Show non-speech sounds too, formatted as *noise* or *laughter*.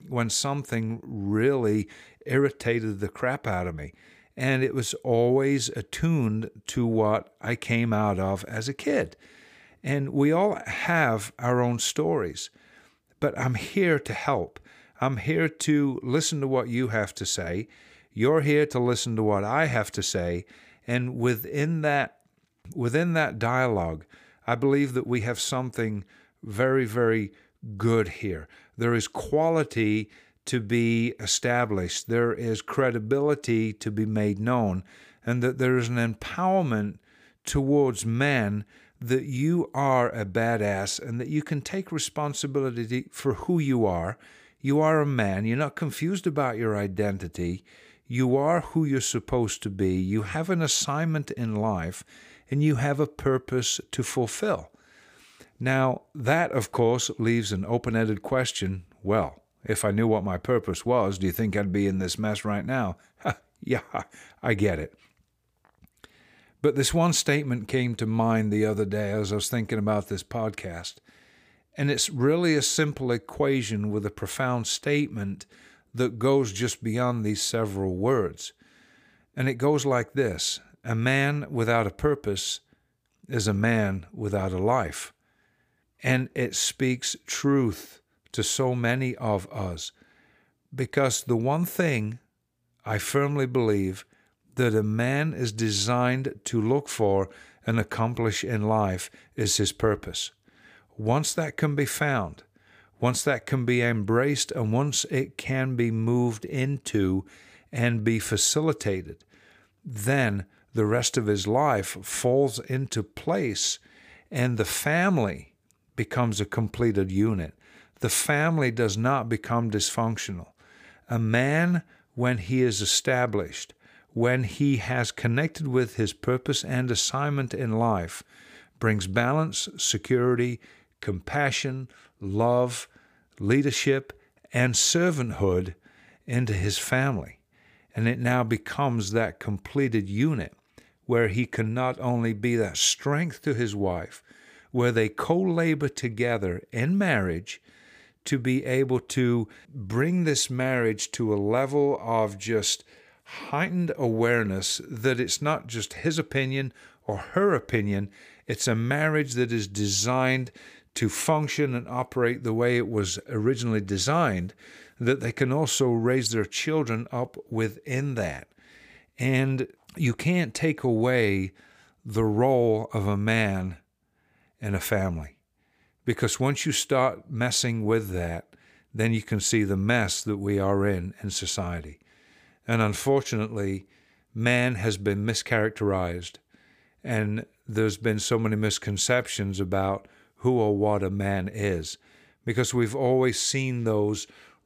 when something really irritated the crap out of me. And it was always attuned to what I came out of as a kid. And we all have our own stories. But I'm here to help. I'm here to listen to what you have to say. You're here to listen to what I have to say. And within that, within that dialogue, I believe that we have something very, very good here. There is quality to be established, there is credibility to be made known, and that there is an empowerment towards men. That you are a badass and that you can take responsibility for who you are. You are a man. You're not confused about your identity. You are who you're supposed to be. You have an assignment in life and you have a purpose to fulfill. Now, that, of course, leaves an open-ended question: well, if I knew what my purpose was, do you think I'd be in this mess right now? *laughs* yeah, I get it. But this one statement came to mind the other day as I was thinking about this podcast. And it's really a simple equation with a profound statement that goes just beyond these several words. And it goes like this A man without a purpose is a man without a life. And it speaks truth to so many of us. Because the one thing I firmly believe. That a man is designed to look for and accomplish in life is his purpose. Once that can be found, once that can be embraced, and once it can be moved into and be facilitated, then the rest of his life falls into place and the family becomes a completed unit. The family does not become dysfunctional. A man, when he is established, when he has connected with his purpose and assignment in life, brings balance, security, compassion, love, leadership, and servanthood into his family. And it now becomes that completed unit where he can not only be that strength to his wife, where they co labor together in marriage to be able to bring this marriage to a level of just. Heightened awareness that it's not just his opinion or her opinion, it's a marriage that is designed to function and operate the way it was originally designed. That they can also raise their children up within that. And you can't take away the role of a man in a family because once you start messing with that, then you can see the mess that we are in in society and unfortunately man has been mischaracterized and there's been so many misconceptions about who or what a man is because we've always seen those